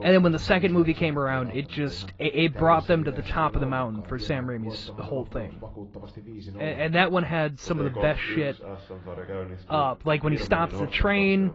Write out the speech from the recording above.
And then when the second movie came around, it just it, it brought them to the top of the mountain for Sam Raimi's whole thing, and, and that one had some of the best shit. Up like when he stops the train,